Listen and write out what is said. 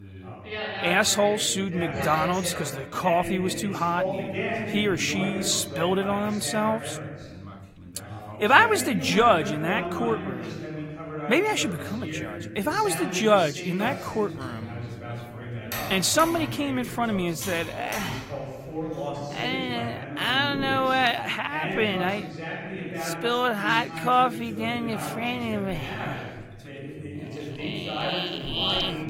asshole sued McDonald's because the coffee was too hot and he, he or she spilled it on themselves? If I was the judge in that courtroom, maybe I should become a judge. If I was the judge in that courtroom, and somebody came in front of me and said, uh, I don't know what happened. I spilled hot coffee down the front of me.